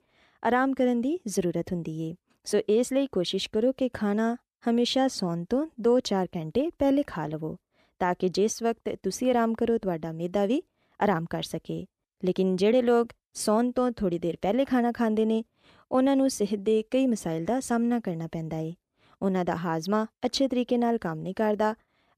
آرام کرنے کی ضرورت ہوں سو اس لیے کوشش کرو کہ کھانا ہمیشہ سو تو دو چار گھنٹے پہلے کھا لو تاکہ جس وقت تُسی آرام کرو تو میدا بھی آرام کر سکے لیکن جہے لوگ سون تو تھوڑی دیر پہلے کھانا کھانے انہت کے کئی مسائل کا سامنا کرنا پہنتا ہے انہوں کا ہاضمہ اچھے طریقے کام نہیں کرتا